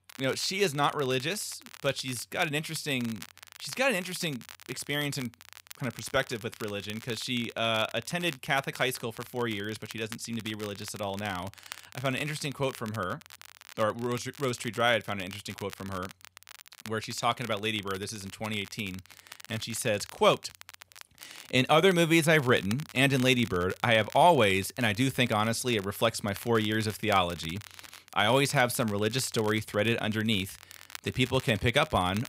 you know she is not religious but she's got an interesting she's got an interesting experience and kind of perspective with religion cuz she uh, attended catholic high school for 4 years but she doesn't seem to be religious at all now i found an interesting quote from her or rose, rose tree dryad found an interesting quote from her where she's talking about ladybird this is in 2018 and she says quote, in other movies i've written and in ladybird i have always and i do think honestly it reflects my 4 years of theology I always have some religious story threaded underneath that people can pick up on